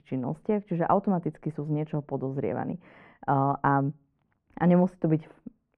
činnostiach, čiže automaticky sú z niečoho podozrievaní. Uh, a, a nemusí to byť